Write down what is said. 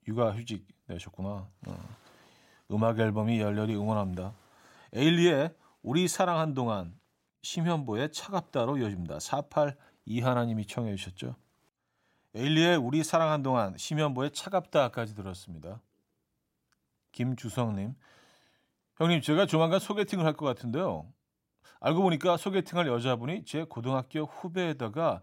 육아 휴직 내셨구나. 음악 앨범이 열렬히 응원합니다. 에일리의 우리 사랑한 동안 심현보의 차갑다로 여집니다48이 하나님이 청해 주셨죠. 에리의 우리 사랑한 동안 심연보의 차갑다까지 들었습니다. 김주성님 형님 제가 조만간 소개팅을 할것 같은데요. 알고 보니까 소개팅할 여자분이 제 고등학교 후배에다가